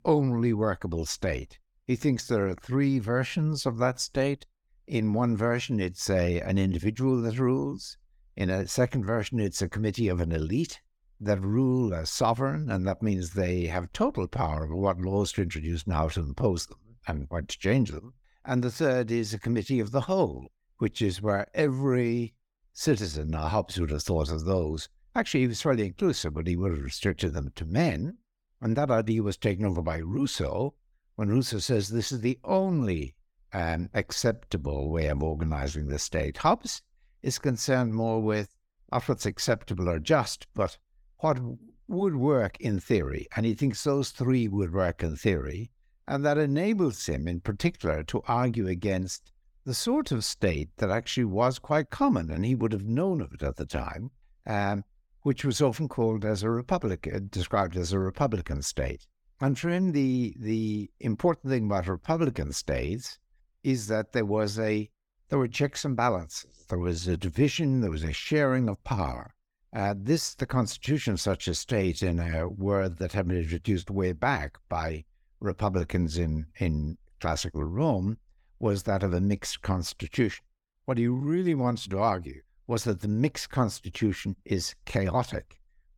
only workable state he thinks there are three versions of that state in one version it's a an individual that rules in a second version it's a committee of an elite that rule as sovereign and that means they have total power over what laws to introduce now to impose them and what to change them and the third is a committee of the whole, which is where every Citizen. Now, Hobbes would have thought of those. Actually, he was fairly inclusive, but he would have restricted them to men. And that idea was taken over by Rousseau when Rousseau says this is the only um, acceptable way of organizing the state. Hobbes is concerned more with not what's acceptable or just, but what would work in theory. And he thinks those three would work in theory. And that enables him, in particular, to argue against. The sort of state that actually was quite common, and he would have known of it at the time, um, which was often called as a republican, described as a republican state. And for him, the, the important thing about republican states is that there, was a, there were checks and balances, there was a division, there was a sharing of power. Uh, this, the constitution of such a state, in a word that had been introduced way back by republicans in, in classical Rome. Was that of a mixed constitution? What he really wants to argue was that the mixed constitution is chaotic,